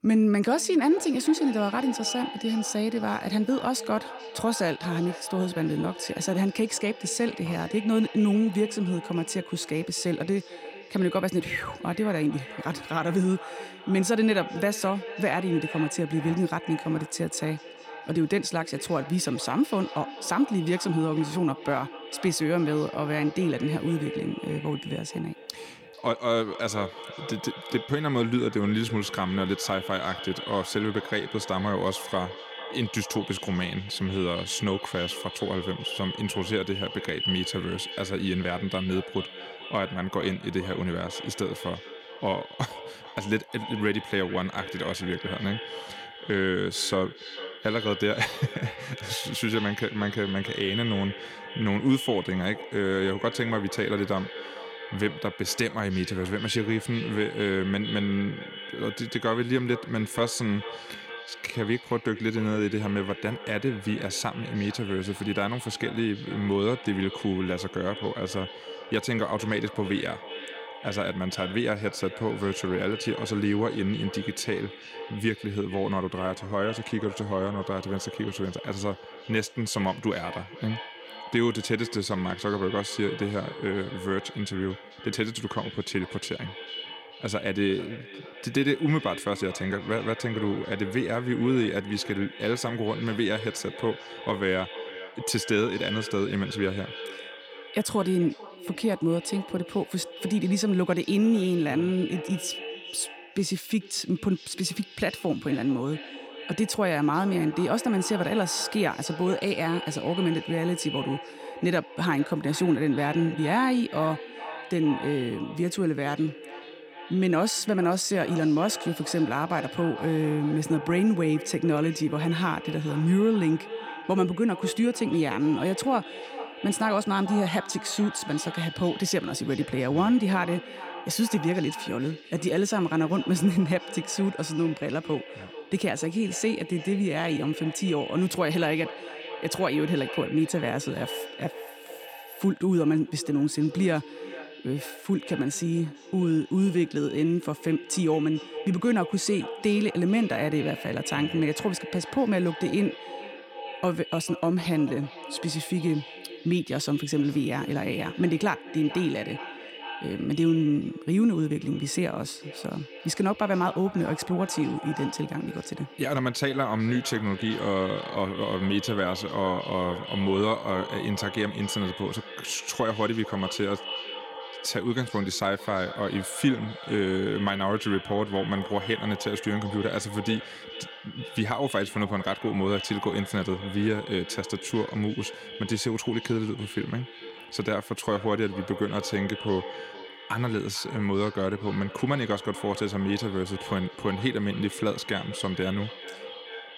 Men man kan også sige en anden ting. Jeg synes egentlig, at det var ret interessant, ved det han sagde, det var, at han ved også godt, at trods alt har han ikke ved nok til, altså, han kan ikke skabe det selv, det her. Det er ikke noget, nogen virksomhed kommer til at kunne skabe selv, og det kan man jo godt være sådan lidt, og det var da egentlig ret rart at vide. Men så er det netop, hvad så? Hvad er det egentlig, det kommer til at blive? Hvilken ja. retning kommer det til at tage? Og det er jo den slags, jeg tror, at vi som samfund og samtlige virksomheder og organisationer bør spiser øre med at være en del af den her udvikling, hvor vi bevæger os henad. Og, og altså, det, det, det på en eller anden måde lyder det jo en lille smule skræmmende og lidt sci-fi-agtigt, og selve begrebet stammer jo også fra en dystopisk roman, som hedder Snow Crash fra 92, som introducerer det her begreb metaverse, altså i en verden, der er nedbrudt, og at man går ind i det her univers i stedet for at... Altså lidt Ready Player One-agtigt også i virkeligheden, ikke? Øh, Så allerede der, synes jeg, man kan, man kan, man kan ane nogle, nogle, udfordringer. Ikke? jeg kunne godt tænke mig, at vi taler lidt om, hvem der bestemmer i metaverse, hvem er sheriffen, det, det, gør vi lige om lidt, men først sådan, kan vi ikke prøve at dykke lidt ned i det her med, hvordan er det, vi er sammen i metaverse, fordi der er nogle forskellige måder, det ville kunne lade sig gøre på. Altså, jeg tænker automatisk på VR, Altså at man tager et VR headset på, virtual reality, og så lever inden i en digital virkelighed, hvor når du drejer til højre, så kigger du til højre, når du drejer til venstre, så kigger du til venstre. Altså så næsten som om du er der. Ikke? Det er jo det tætteste, som Mark Zuckerberg også siger i det her øh, interview. Det er tætteste, du kommer på teleportering. Altså er det, det, er det umiddelbart første, jeg tænker. Hvad, hvad, tænker du, er det VR, vi er ude i, at vi skal alle sammen gå rundt med VR headset på og være til stede et andet sted, imens vi er her? Jeg tror, det er en forkert måde at tænke på det på, for, fordi det ligesom lukker det ind i en eller anden, et, et specifikt, på en specifik platform på en eller anden måde. Og det tror jeg er meget mere end det. også, når man ser, hvad der ellers sker, altså både AR, altså augmented reality, hvor du netop har en kombination af den verden, vi er i, og den øh, virtuelle verden, men også, hvad man også ser, Elon Musk jo for eksempel arbejder på øh, med sådan noget Brainwave Technology, hvor han har det, der hedder Neuralink, hvor man begynder at kunne styre ting med hjernen. Og jeg tror, man snakker også meget om de her haptic suits, man så kan have på. Det ser man også i Ready Player One. De har det. Jeg synes, det virker lidt fjollet, at de alle sammen render rundt med sådan en haptic suit og sådan nogle briller på. Ja. Det kan jeg altså ikke helt se, at det er det, vi er i om 5-10 år. Og nu tror jeg heller ikke, at jeg tror jo heller ikke på, at metaverset er, f- er f- fuldt ud, og man, hvis det nogensinde bliver øh, fuldt, kan man sige, ud- udviklet inden for 5-10 år. Men vi begynder at kunne se dele elementer af det i hvert fald, eller tanken. Men jeg tror, vi skal passe på med at lukke det ind og, og sådan omhandle specifikke medier som for eksempel VR eller AR. Men det er klart, det er en del af det. Men det er jo en rivende udvikling, vi ser også, så vi skal nok bare være meget åbne og eksplorative i den tilgang, vi går til det. Ja, og når man taler om ny teknologi og, og, og metaverse og, og, og måder at interagere med internettet på, så tror jeg hurtigt, vi kommer til at tage udgangspunkt i sci-fi og i film, øh, Minority Report, hvor man bruger hænderne til at styre en computer. Altså fordi, vi har jo faktisk fundet på en ret god måde at tilgå internettet via øh, tastatur og mus, men det ser utrolig kedeligt ud på film, ikke? Så derfor tror jeg hurtigt, at vi begynder at tænke på anderledes øh, måder at gøre det på. Men kunne man ikke også godt forestille sig metaverset på en, på en helt almindelig flad skærm, som det er nu?